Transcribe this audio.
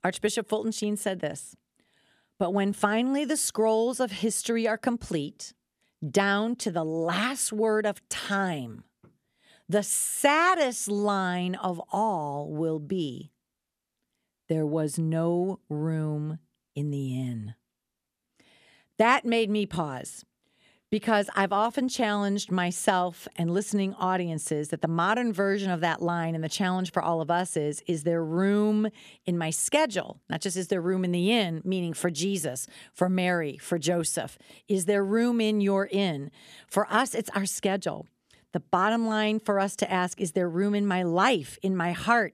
Archbishop Fulton Sheen said this But when finally the scrolls of history are complete, down to the last word of time, the saddest line of all will be there was no room. In the inn. That made me pause because I've often challenged myself and listening audiences that the modern version of that line and the challenge for all of us is is there room in my schedule? Not just is there room in the inn, meaning for Jesus, for Mary, for Joseph. Is there room in your inn? For us, it's our schedule the bottom line for us to ask is there room in my life in my heart